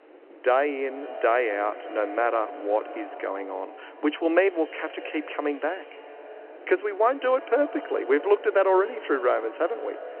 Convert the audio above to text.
day in, day out, no matter what is going on, which will mean we'll have to keep coming back because we won't do it perfectly. We've looked at that already through Romans, haven't we?